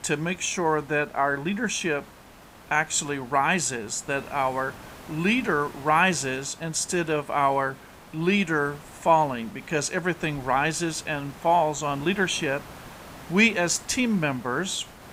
to make sure that our leadership actually rises that our Leader rises instead of our leader falling because everything rises and falls on leadership. We, as team members